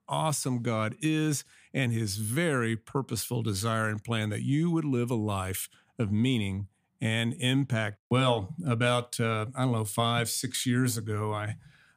awesome god is and his very purposeful desire and plan that you would live a life of meaning and impact. well about uh, i don't know five six years ago i